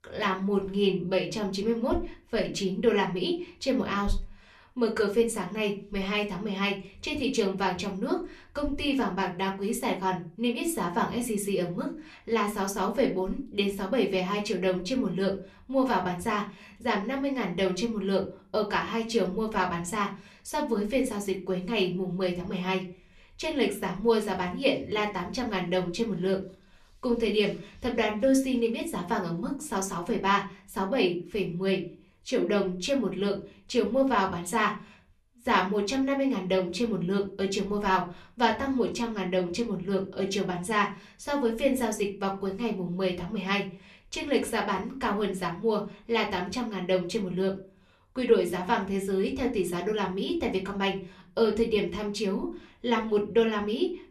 là 1.791,9 đô la Mỹ trên một ounce. Mở cửa phiên sáng nay, 12 tháng 12, trên thị trường vàng trong nước, công ty vàng bạc đá quý Sài Gòn niêm yết giá vàng SCC ở mức là 66,4 đến 67,2 triệu đồng trên một lượng, mua vào bán ra giảm 50.000 đồng trên một lượng ở cả hai chiều mua vào bán ra so với phiên giao dịch cuối ngày mùng 10 tháng 12. Chênh lệch giá mua giá bán hiện là 800.000 đồng trên một lượng. Cùng thời điểm, tập đoàn Doji niêm yết giá vàng ở mức 66,3, 67,10 triệu đồng trên một lượng, chiều mua vào bán ra. Giảm 150.000 đồng trên một lượng ở chiều mua vào và tăng 100.000 đồng trên một lượng ở chiều bán ra so với phiên giao dịch vào cuối ngày mùng 10 tháng 12. Chênh lệch giá bán cao hơn giá mua là 800.000 đồng trên một lượng. Quy đổi giá vàng thế giới theo tỷ giá đô la Mỹ tại Vietcombank ở thời điểm tham chiếu là 1 đô la Mỹ